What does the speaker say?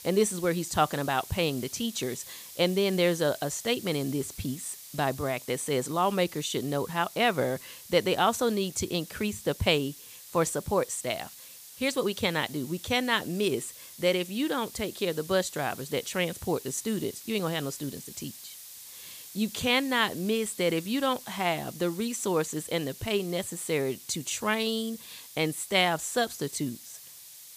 and this is where he's talking about paying the teachers and then there's a, a statement in this piece by brack that says lawmakers should note however that they also need to increase the pay for support staff here's what we cannot do we cannot miss that if you don't take care of the bus drivers that transport the students you ain't gonna have no students to teach you cannot miss that if you don't have the resources and the pay necessary to train and staff substitutes